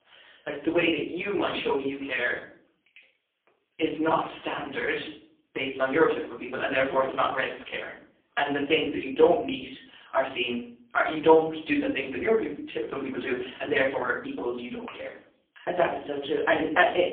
like the way that you might show you care is not standard based on your typical people and therefore mm-hmm. it's not read as caring and the things that you don't meet are seen are you don't do the things that your pe- typical people do and therefore equals you don't care and that is so true and it, and it